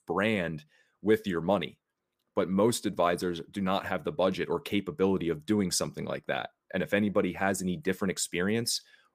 brand with your money. But most advisors do not have the budget or capability of doing something like that. And if anybody has any different experience